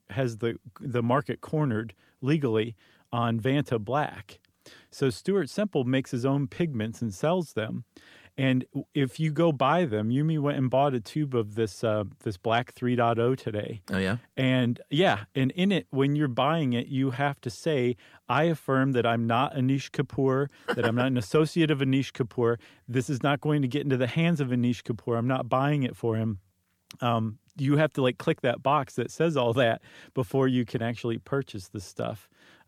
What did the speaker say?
has the the market cornered legally on Vanta Black. So Stuart Simple makes his own pigments and sells them. And if you go buy them, Yumi went and bought a tube of this uh, this black three today. Oh yeah, and yeah, and in it, when you're buying it, you have to say, "I affirm that I'm not Anish Kapoor, that I'm not an associate of Anish Kapoor. This is not going to get into the hands of Anish Kapoor. I'm not buying it for him." Um, you have to like click that box that says all that before you can actually purchase the stuff,